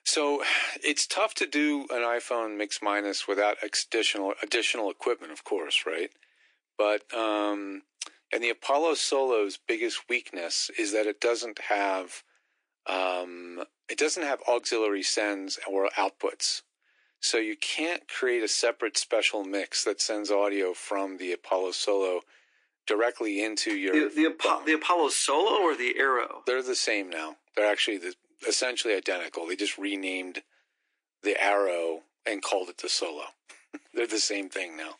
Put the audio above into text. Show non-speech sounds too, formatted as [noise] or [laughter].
So it's tough to do an iPhone Mix Minus without additional additional equipment, of course, right? But um, and the Apollo Solo's biggest weakness is that it doesn't have um it doesn't have auxiliary sends or outputs so you can't create a separate special mix that sends audio from the apollo solo directly into your the, the, the, the apollo solo or the arrow they're the same now they're actually the, essentially identical they just renamed the arrow and called it the solo [laughs] they're the same thing now